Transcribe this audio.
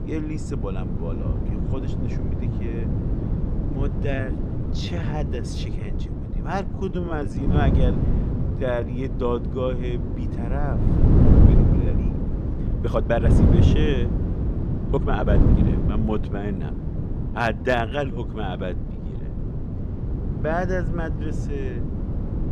یه لیست بلند بالا که خودش نشون میده که ما در چه حد از شکنجه بودیم هر کدوم از اینا اگر در یه دادگاه بیطرف و بین بخواد بررسی بشه حکم ابد میگیره من مطمئنم حداقل حکم ابد میگیره بعد از مدرسه